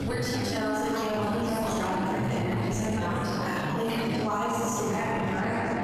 And I was like, "Yeah, one of the drivers died in Fricka," and he was like, oh, "Like, why is this still happening, right?"